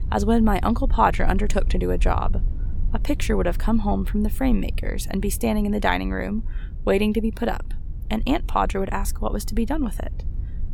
as when my uncle podger undertook to do a job a picture would have come home from the frame maker's and be standing in the dining room waiting to be put up and aunt podger would ask what was to be done with it